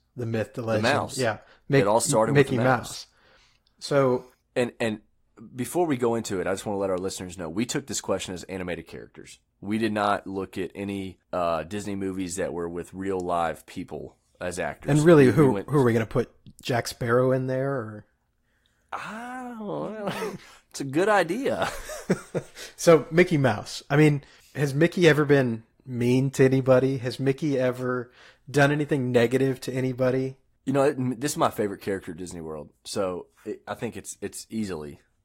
the myth, the, the legend. The mouse. Yeah. Make, it all started Mickey with Mickey mouse. mouse. So. And and before we go into it, I just want to let our listeners know we took this question as animated characters. We did not look at any uh, Disney movies that were with real live people as actors. And really, we who, went, who are we going to put? Jack Sparrow in there or? I don't know. It's a good idea. so, Mickey Mouse. I mean, has Mickey ever been mean to anybody? Has Mickey ever done anything negative to anybody? You know, this is my favorite character at Disney World. So, it, I think it's it's easily